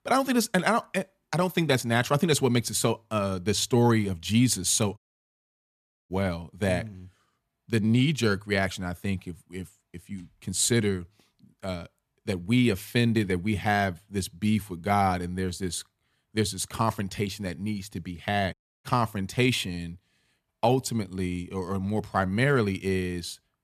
but I don't think that's and I don't. And, I don't think that's natural. I think that's what makes it so—the uh, story of Jesus so well. That mm. the knee-jerk reaction, I think, if if if you consider uh, that we offended, that we have this beef with God, and there's this there's this confrontation that needs to be had. confrontation, ultimately, or, or more primarily, is